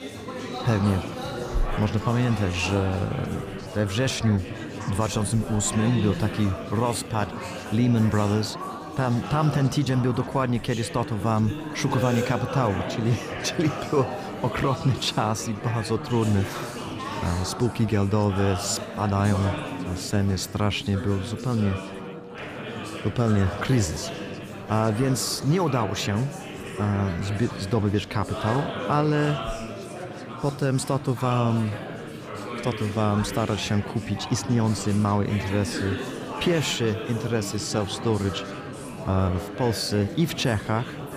Pewnie można pamiętać, że we wrześniu 2008 był taki rozpad Lehman Brothers. Tam Tamten tydzień był dokładnie, kiedy startował szukanie kapitału, czyli, czyli był okropny czas i bardzo trudny. Spółki geldowe spadają na sceny strasznie był zupełnie, zupełnie kryzys. A więc nie udało się zdobyć kapitału, ale potem wam starać się kupić istniejące małe interesy. Pierwsze interesy self-storage w Polsce i w Czechach